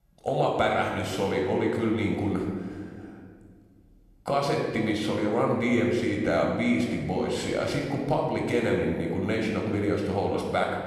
oma pärähdys oli, oli kyllä niin kuin, kasetti, missä oli Run DMC tämä Beastie ja Beastie Boysia. sitten kun Public Enemy, niin Nation of Millions to Hold Us Back,